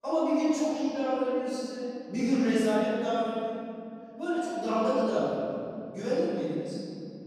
Ama bir gün çok iyi davranıyor size, bir gün rezalet davranıyor. Böyle çok dalgalı davranıyor. Güvenir miydiniz?